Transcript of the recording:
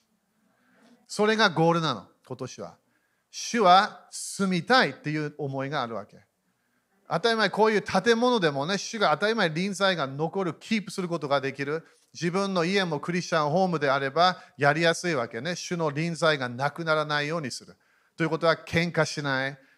それがゴールなの今年は主は住みたいっていう思いがあるわけ。当たり前こういう建物でもね、主が当たり前臨済が残る、キープすることができる、自分の家もクリスチャンホームであればやりやすいわけね、主の臨済がなくならないようにする。ということは、けんかしない